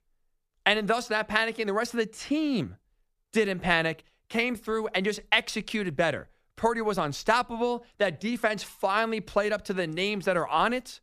And thus, that panicking, the rest of the team didn't panic, came through and just executed better. Purdy was unstoppable. That defense finally played up to the names that are on it.